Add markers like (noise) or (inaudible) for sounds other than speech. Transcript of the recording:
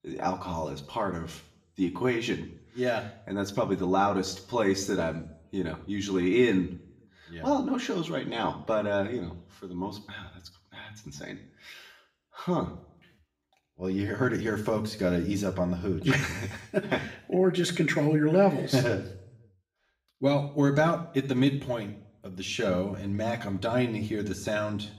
alcohol is part of the equation yeah and that's probably the loudest place that i'm you know usually in yeah. well no shows right now but uh you know for the most oh, that's that's insane huh well you heard it here folks gotta ease up on the hood (laughs) (laughs) or just control your levels (laughs) well we're about at the midpoint of the show and mac i'm dying to hear the sound